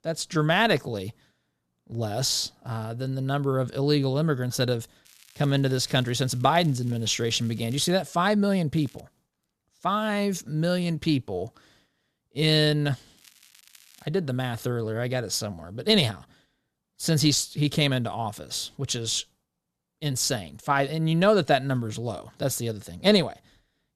That's dramatically less uh, than the number of illegal immigrants that have come into this country since Biden's administration began. Did you see that five million people, five million people in. I did the math earlier. I got it somewhere, but anyhow, since he's, he came into office, which is insane. Five, and you know that that number is low. That's the other thing. Anyway,